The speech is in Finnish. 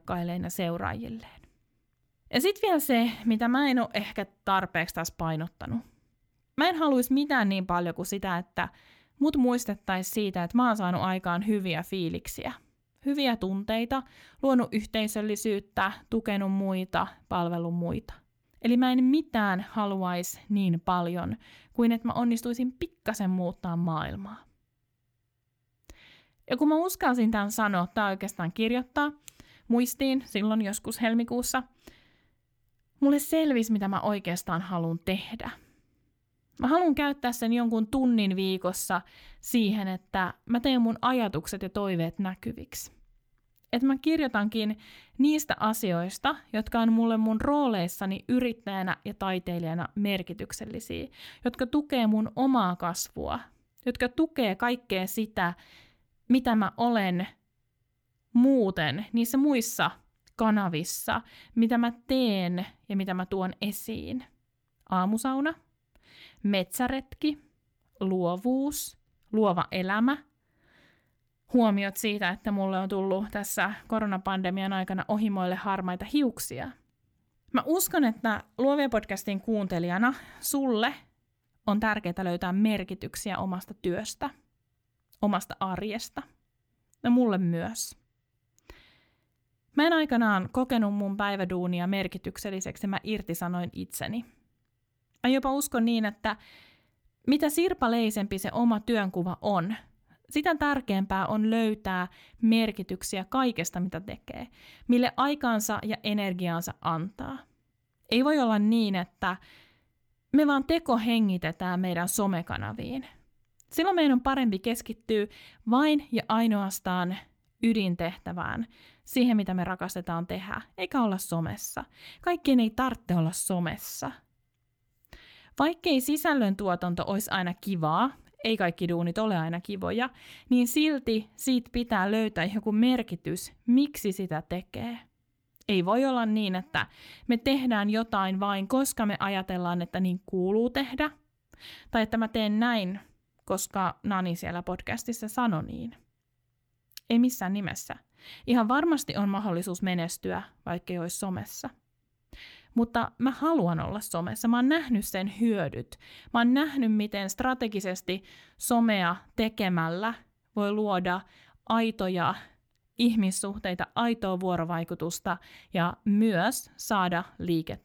ja seuraajilleen. Ja sitten vielä se, mitä mä en ole ehkä tarpeeksi taas painottanut, Mä en haluaisi mitään niin paljon kuin sitä, että mut muistettaisiin siitä, että mä oon saanut aikaan hyviä fiiliksiä. Hyviä tunteita, luonut yhteisöllisyyttä, tukenut muita, palvelun muita. Eli mä en mitään haluaisi niin paljon kuin että mä onnistuisin pikkasen muuttaa maailmaa. Ja kun mä uskalsin tämän sanoa, tai oikeastaan kirjoittaa muistiin silloin joskus helmikuussa, mulle selvisi, mitä mä oikeastaan haluan tehdä. Mä haluan käyttää sen jonkun tunnin viikossa siihen, että mä teen mun ajatukset ja toiveet näkyviksi. Että mä kirjoitankin niistä asioista, jotka on mulle mun rooleissani yrittäjänä ja taiteilijana merkityksellisiä, jotka tukee mun omaa kasvua, jotka tukee kaikkea sitä, mitä mä olen muuten niissä muissa kanavissa, mitä mä teen ja mitä mä tuon esiin. Aamusauna. Metsäretki, luovuus, luova elämä, huomiot siitä, että mulle on tullut tässä koronapandemian aikana ohimoille harmaita hiuksia. Mä uskon, että Luovia-podcastin kuuntelijana sulle on tärkeää löytää merkityksiä omasta työstä, omasta arjesta ja mulle myös. Mä en aikanaan kokenut mun päiväduunia merkitykselliseksi, ja mä irtisanoin itseni. Mä jopa uskon niin, että mitä sirpaleisempi se oma työnkuva on, sitä tärkeämpää on löytää merkityksiä kaikesta, mitä tekee, mille aikaansa ja energiaansa antaa. Ei voi olla niin, että me vaan teko hengitetään meidän somekanaviin. Silloin meidän on parempi keskittyä vain ja ainoastaan ydintehtävään, siihen mitä me rakastetaan tehdä, eikä olla somessa. Kaikkien ei tarvitse olla somessa. Vaikkei sisällöntuotanto olisi aina kivaa, ei kaikki duunit ole aina kivoja, niin silti siitä pitää löytää joku merkitys, miksi sitä tekee. Ei voi olla niin, että me tehdään jotain vain koska me ajatellaan, että niin kuuluu tehdä, tai että mä teen näin, koska nani siellä podcastissa sanoi niin. Ei missään nimessä. Ihan varmasti on mahdollisuus menestyä, vaikkei olisi somessa mutta mä haluan olla somessa. Mä oon nähnyt sen hyödyt. Mä oon nähnyt, miten strategisesti somea tekemällä voi luoda aitoja ihmissuhteita, aitoa vuorovaikutusta ja myös saada